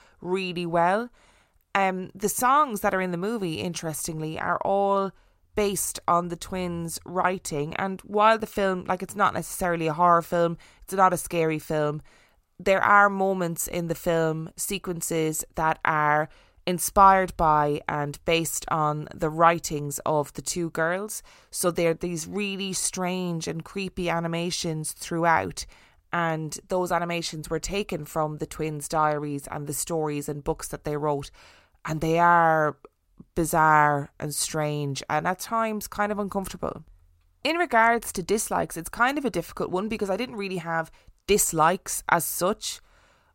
really well. Um, the songs that are in the movie, interestingly, are all based on the twins' writing. And while the film, like, it's not necessarily a horror film, it's not a scary film, there are moments in the film, sequences that are inspired by and based on the writings of the two girls. So there are these really strange and creepy animations throughout. And those animations were taken from the twins' diaries and the stories and books that they wrote and they are bizarre and strange and at times kind of uncomfortable in regards to dislikes it's kind of a difficult one because i didn't really have dislikes as such